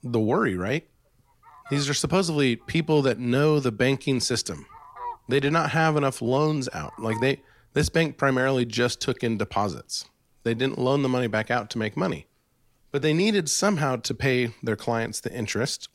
the worry, right? These are supposedly people that know the banking system. They did not have enough loans out. Like they, this bank primarily just took in deposits. They didn't loan the money back out to make money, but they needed somehow to pay their clients the interest,